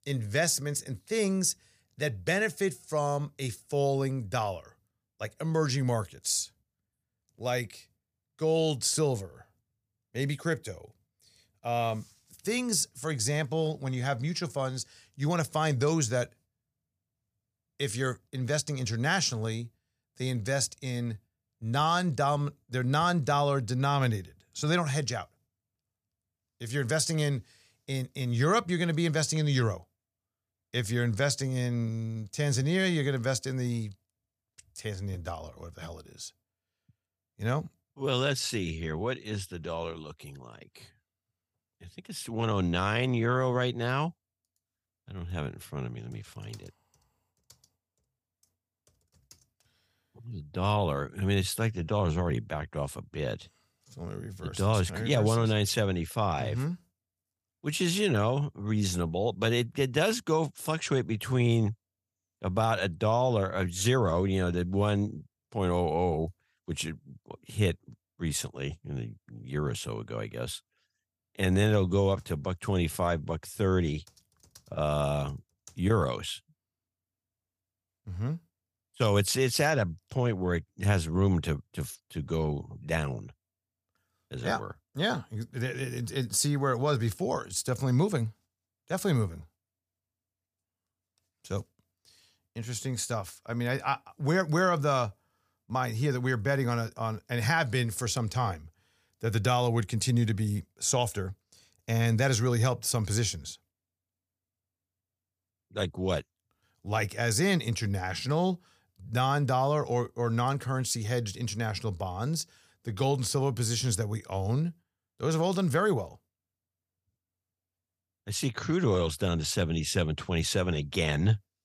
investments and things that benefit from a falling dollar like emerging markets like gold, silver, maybe crypto. Um, things for example, when you have mutual funds, you want to find those that if you're investing internationally, they invest in non they're non-dollar denominated, so they don't hedge out. If you're investing in in in Europe, you're going to be investing in the euro. If you're investing in Tanzania, you're going to invest in the Tanzanian dollar or whatever the hell it is. You know? Well, let's see here. What is the dollar looking like? I think it's 109 euro right now. I don't have it in front of me. Let me find it. The dollar, I mean, it's like the dollar's already backed off a bit. It's only reversed. The yeah, 109.75, mm-hmm. which is, you know, reasonable, but it, it does go fluctuate between about a dollar of zero, you know, the 1.00. Which it hit recently in a year or so ago, I guess, and then it'll go up to buck twenty five, buck thirty uh, euros. Mm-hmm. So it's it's at a point where it has room to to to go down. As yeah, it were. yeah. It, it, it, it see where it was before. It's definitely moving. Definitely moving. So interesting stuff. I mean, I, I where where are the. Might hear that we are betting on a, on and have been for some time that the dollar would continue to be softer, and that has really helped some positions. Like what? Like as in international, non-dollar or or non-currency hedged international bonds. The gold and silver positions that we own, those have all done very well. I see crude oil's down to seventy-seven twenty-seven again.